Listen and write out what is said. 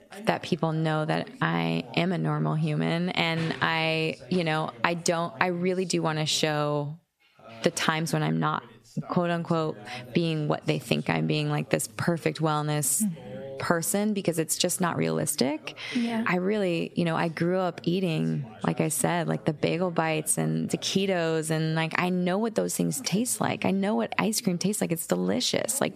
that people know that i am a normal human and i you know i don't i really do want to show the times when i'm not quote unquote being what they think i'm being like this perfect wellness mm-hmm. person because it's just not realistic yeah i really you know i grew up eating like i said like the bagel bites and the ketos and like i know what those things taste like i know what ice cream tastes like it's delicious